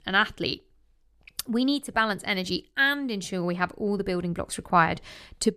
an athlete, we need to balance energy and ensure we have all the building blocks required to